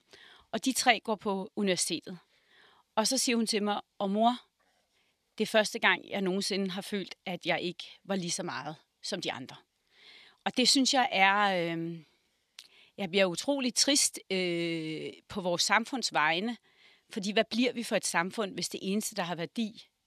og de tre går på universitetet. Og så siger hun til mig, at oh, mor, det er første gang, jeg nogensinde har følt, at jeg ikke var lige så meget som de andre. Og det synes jeg er. Øh, jeg bliver utrolig trist øh, på vores samfunds vegne. fordi hvad bliver vi for et samfund, hvis det eneste, der har værdi,